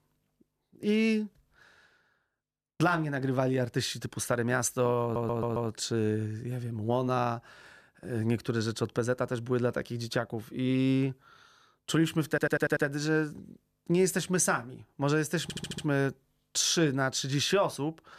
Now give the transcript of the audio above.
I dla mnie nagrywali artyści typu Stare Miasto, czy ja wiem, łona, niektóre rzeczy od PZ też były dla takich dzieciaków, i czuliśmy wtedy, że nie jesteśmy sami. Może jesteśmy 3 na 30 osób